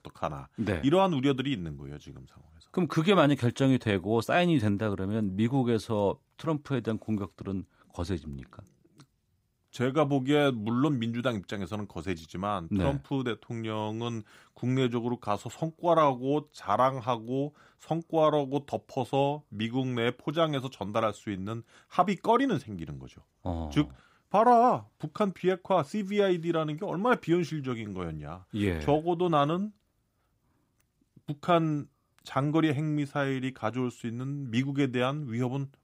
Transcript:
네. 이러한 우려들이 있는 거예요 지금 상황에서. 그럼 그게 만약 결정이 되고 사인이 된다 그러면 미국에서 트럼프에 대한 공격들은 거세집니까? 제가 보기에 물론 민주당 입장에서는 거세지지만 트럼프 네. 대통령은 국내적으로 가서 성과라고 자랑하고 성과라고 덮어서 미국 내 포장해서 전달할 수 있는 합의거리는 생기는 거죠. 어. 즉, 봐라. 북한 비핵화, CVID라는 게 얼마나 비현실적인 거였냐. 예. 적어도 나는 북한 장거리 핵미사일이 가져올 수 있는 미국에 대한 위협은